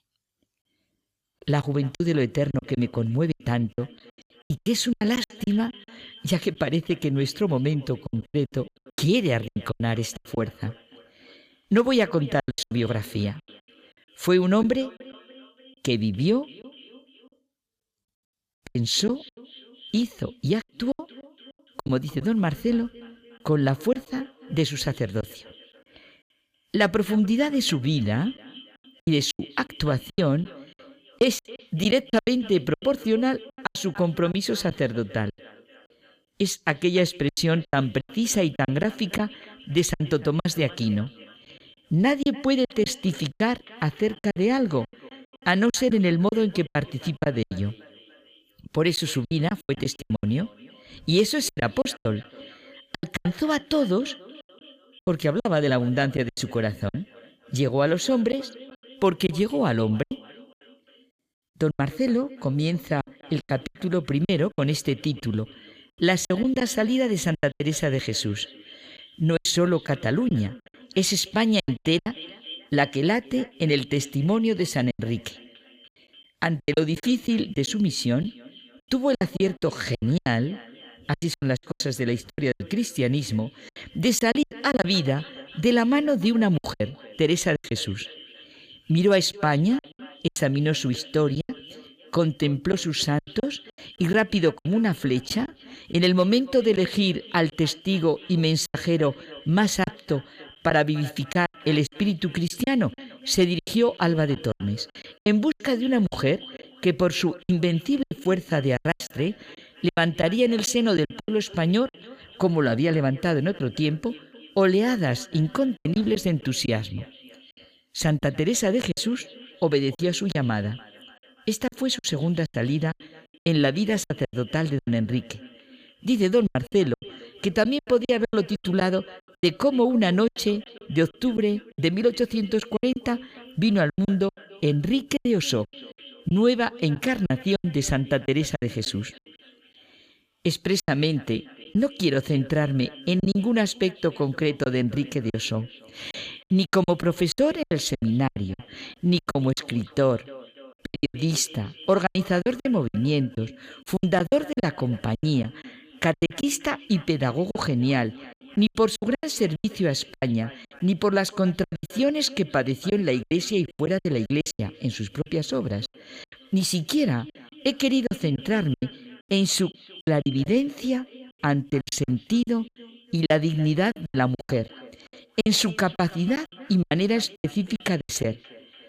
La juventud de lo eterno que me conmueve tanto y que es una lástima, ya que parece que nuestro momento concreto quiere arrinconar esta fuerza. No voy a contarle su biografía. Fue un hombre que vivió, pensó, hizo y actuó, como dice don Marcelo, con la fuerza de su sacerdocio. La profundidad de su vida y de su actuación es directamente proporcional a su compromiso sacerdotal. Es aquella expresión tan precisa y tan gráfica de Santo Tomás de Aquino. Nadie puede testificar acerca de algo, a no ser en el modo en que participa de ello. Por eso su vida fue testimonio, y eso es ser apóstol. Alcanzó a todos porque hablaba de la abundancia de su corazón, llegó a los hombres, porque llegó al hombre. Don Marcelo comienza el capítulo primero con este título La segunda salida de Santa Teresa de Jesús. No es solo Cataluña, es España entera la que late en el testimonio de San Enrique. Ante lo difícil de su misión, tuvo el acierto genial. Así son las cosas de la historia del cristianismo, de salir a la vida de la mano de una mujer, Teresa de Jesús. Miró a España, examinó su historia, contempló sus santos y rápido como una flecha, en el momento de elegir al testigo y mensajero más apto para vivificar el espíritu cristiano, se dirigió a Alba de Tormes, en busca de una mujer que por su invencible fuerza de arrastre, levantaría en el seno del pueblo español, como lo había levantado en otro tiempo, oleadas incontenibles de entusiasmo. Santa Teresa de Jesús obedeció a su llamada. Esta fue su segunda salida en la vida sacerdotal de Don Enrique. Dice Don Marcelo que también podía haberlo titulado de cómo una noche de octubre de 1840 vino al mundo Enrique de Osó, nueva encarnación de Santa Teresa de Jesús. Expresamente, no quiero centrarme en ningún aspecto concreto de Enrique de Osó, ni como profesor en el seminario, ni como escritor, periodista, organizador de movimientos, fundador de la compañía, catequista y pedagogo genial, ni por su gran servicio a España, ni por las contradicciones que padeció en la Iglesia y fuera de la Iglesia en sus propias obras. Ni siquiera he querido centrarme en su Clarividencia ante el sentido y la dignidad de la mujer. En su capacidad y manera específica de ser.